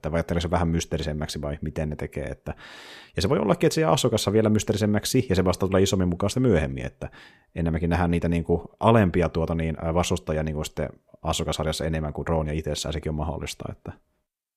vai jättääkö se vähän mysteerisemmäksi vai miten ne tekee. Että... Ja se voi ollakin, että se on asukassa vielä mysteerisemmäksi ja se vasta tulee isommin mukaan sitten myöhemmin, että nähdään niitä, niitä niin kuin alempia tuota, niin, niin asukasarjassa enemmän kuin ja itsessään, sekin on mahdollista, että...